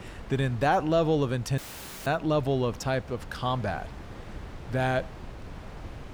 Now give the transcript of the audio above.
that in that level of intensity that level of type of combat that